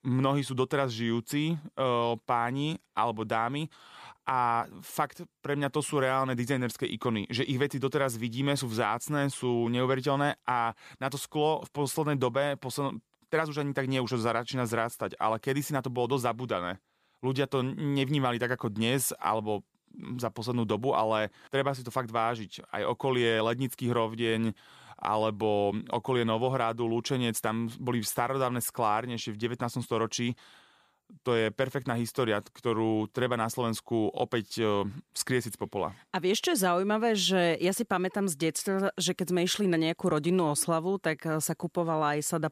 mnohí sú doteraz žijúci e, páni alebo dámy a fakt pre mňa to sú reálne dizajnerské ikony, že ich veci doteraz vidíme, sú vzácne, sú neuveriteľné a na to sklo v poslednej dobe, posledn- teraz už ani tak nie, už začína zrastať, ale kedy si na to bolo dosť zabudané. Ľudia to nevnímali tak ako dnes alebo za poslednú dobu, ale treba si to fakt vážiť. Aj okolie, lednický hrovdeň, alebo okolie Novohradu, Lúčenec, tam boli starodávne sklárne, v 19. storočí. To je perfektná história, ktorú treba na Slovensku opäť skriesiť z popola. A vieš, čo je zaujímavé, že ja si pamätám z detstva, že keď sme išli na nejakú rodinnú oslavu, tak sa kupovala aj sada